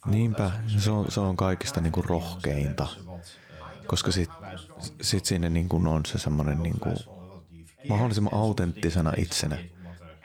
Niinpä, se on, se on, kaikista niinku rohkeinta, koska sit, sit siinä niinku on se semmoinen niinku mahdollisimman autenttisena itsenä,